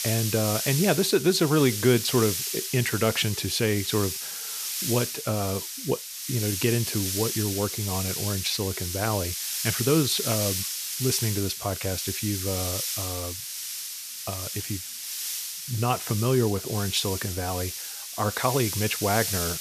and uh and yeah this is this is a really good sort of introduction to say sort of what uh what you know to get into what you're working on at orange silicon valley and for those uh, listening to this podcast if you've uh uh uh if you've not familiar with orange silicon valley our colleague Mitch Wagner,